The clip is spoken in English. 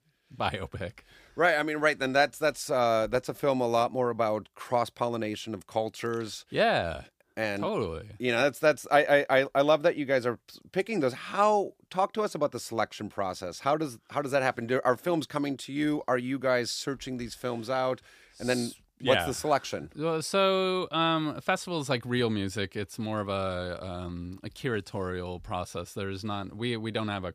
biopic right i mean right then that's that's uh that's a film a lot more about cross pollination of cultures yeah and totally you know that's that's I, I i love that you guys are picking those how talk to us about the selection process how does how does that happen Do, are films coming to you are you guys searching these films out and then S- what's yeah. the selection so um, festival is like real music it's more of a, um, a curatorial process there's not we, we don't have an